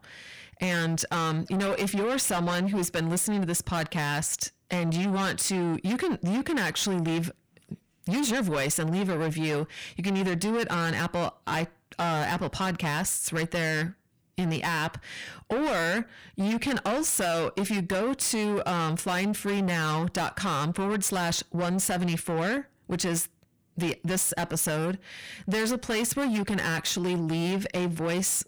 And um, you know, if you're someone who's been listening to this podcast and you want to, you can you can actually leave. Use your voice and leave a review. You can either do it on Apple i uh, Apple Podcasts right there in the app, or you can also, if you go to um, flyingfreenow.com forward slash 174, which is the this episode, there's a place where you can actually leave a voice